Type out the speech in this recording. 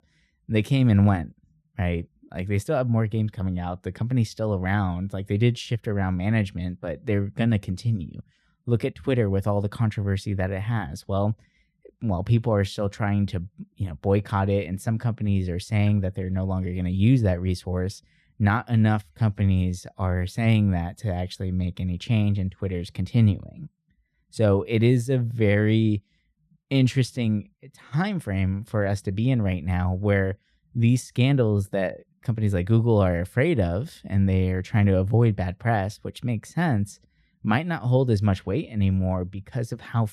they came and went, right? like they still have more games coming out the company's still around like they did shift around management but they're going to continue look at twitter with all the controversy that it has well while people are still trying to you know boycott it and some companies are saying that they're no longer going to use that resource not enough companies are saying that to actually make any change and twitter's continuing so it is a very interesting time frame for us to be in right now where these scandals that Companies like Google are afraid of and they are trying to avoid bad press, which makes sense, might not hold as much weight anymore because of how